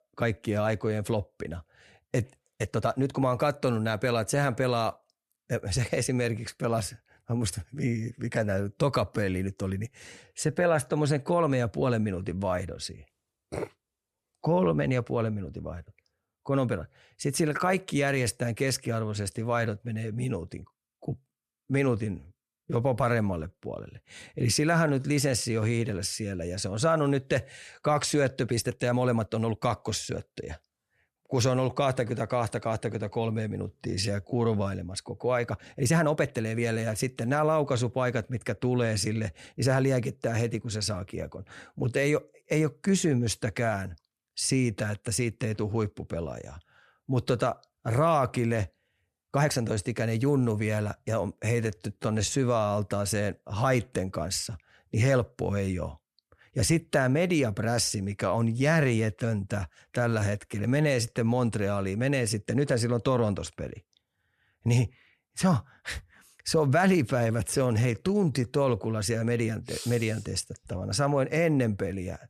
kaikkien aikojen floppina. Et, et, tota, nyt kun mä oon katsonut nämä pelaat, sehän pelaa, se esimerkiksi pelasi – mikä näin toka peli nyt oli, niin se pelasi tuommoisen kolme ja puolen minuutin vaihdon siihen. Kolmen ja puolen minuutin vaihdon. Sitten sillä kaikki järjestään keskiarvoisesti vaihdot menee minuutin, minuutin jopa paremmalle puolelle. Eli sillähän nyt lisenssi on jo siellä ja se on saanut nyt kaksi syöttöpistettä ja molemmat on ollut kakkossyöttöjä kun se on ollut 22-23 minuuttia siellä kurvailemassa koko aika. Eli sehän opettelee vielä, ja sitten nämä laukaisupaikat, mitkä tulee sille, niin sehän liekittää heti, kun se saa kiekon. Mutta ei ole ei kysymystäkään siitä, että siitä ei tule huippupelaajaa. Mutta tota, Raakille 18-ikäinen Junnu vielä, ja on heitetty tuonne syväaltaaseen haitten kanssa, niin helppoa ei ole. Ja sitten tämä mediaprässi, mikä on järjetöntä tällä hetkellä, menee sitten Montrealiin, menee sitten, nythän silloin Torontospeli. Niin se on, se on välipäivät, se on hei tunti tolkulla siellä median, te-, median testattavana. Samoin ennen peliä,